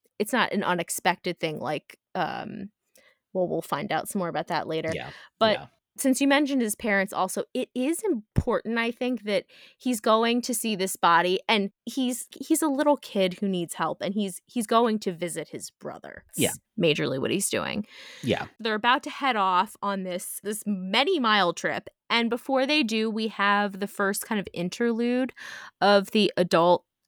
it's not an unexpected thing like um, well we'll find out some more about that later yeah, but yeah. since you mentioned his parents also it is important i think that he's going to see this body and he's he's a little kid who needs help and he's he's going to visit his brother That's yeah majorly what he's doing yeah they're about to head off on this this many mile trip and before they do we have the first kind of interlude of the adult